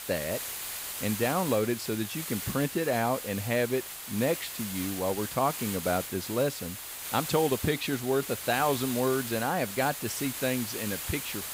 that and download it so that you can print it out and have it next to you while we're talking about this lesson. I'm told a picture's worth a thousand words, and I have got to see things in a picture